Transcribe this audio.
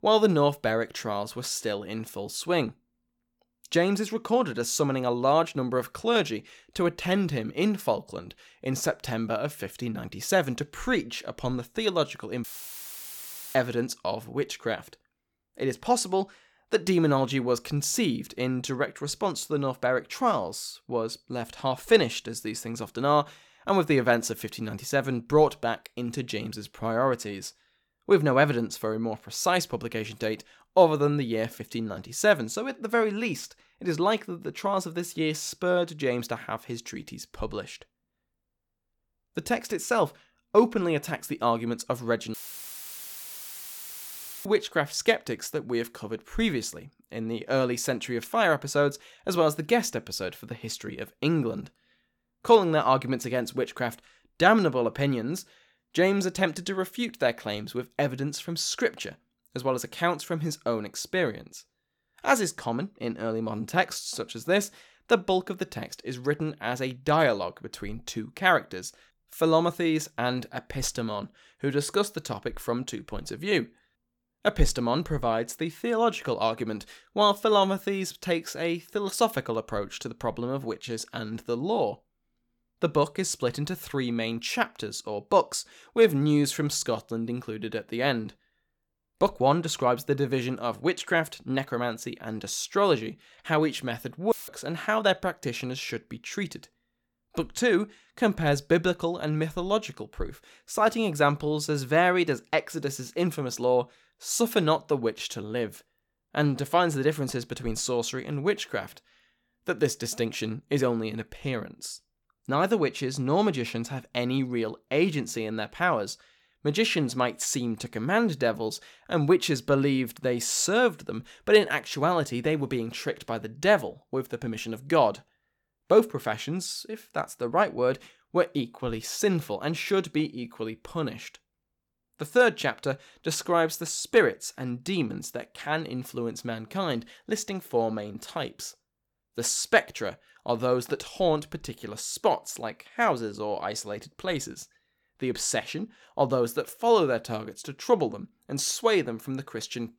while the North Berwick trials were still in full swing. James is recorded as summoning a large number of clergy to attend him in Falkland in September of 1597 to preach upon the theological implications evidence of witchcraft. It is possible. That demonology was conceived in direct response to the North Berwick trials was left half finished, as these things often are, and with the events of 1597 brought back into James's priorities. We have no evidence for a more precise publication date other than the year 1597, so at the very least, it is likely that the trials of this year spurred James to have his treatise published. The text itself. Openly attacks the arguments of Reginald witchcraft skeptics that we have covered previously in the early Century of Fire episodes as well as the guest episode for the History of England. Calling their arguments against witchcraft damnable opinions, James attempted to refute their claims with evidence from scripture, as well as accounts from his own experience. As is common in early modern texts such as this, the bulk of the text is written as a dialogue between two characters philomathes and epistemon who discuss the topic from two points of view epistemon provides the theological argument while philomathes takes a philosophical approach to the problem of witches and the law. the book is split into three main chapters or books with news from scotland included at the end book one describes the division of witchcraft necromancy and astrology how each method works and how their practitioners should be treated. Book Two compares biblical and mythological proof, citing examples as varied as Exodus’s infamous law, "Suffer not the witch to live, and defines the differences between sorcery and witchcraft, that this distinction is only an appearance. Neither witches nor magicians have any real agency in their powers. Magicians might seem to command devils, and witches believed they served them, but in actuality they were being tricked by the devil with the permission of God. Both professions, if that's the right word, were equally sinful and should be equally punished. The third chapter describes the spirits and demons that can influence mankind, listing four main types. The spectra are those that haunt particular spots, like houses or isolated places. The obsession are those that follow their targets to trouble them and sway them from the Christian